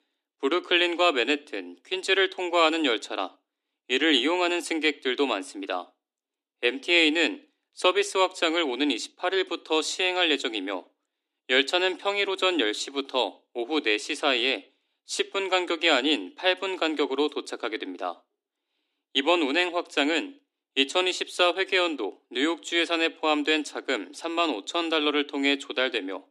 브루클린과 맨해튼, 퀸즈를 통과하는 열차라 이를 이용하는 승객들도 많습니다. MTA는 서비스 확장을 오는 28일부터 시행할 예정이며 열차는 평일 오전 10시부터 오후 4시 사이에 10분 간격이 아닌 8분 간격으로 도착하게 됩니다. 이번 운행 확장은 2024 회계연도 뉴욕주 예산에 포함된 자금 3만 5천 달러를 통해 조달되며